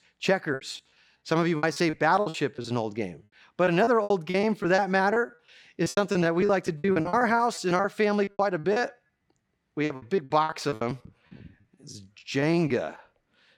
checkers some of you might say battleship is an old game but another old game for that matter is something that we like to do in our house in our family quite a bit we have a big box of them it's jenga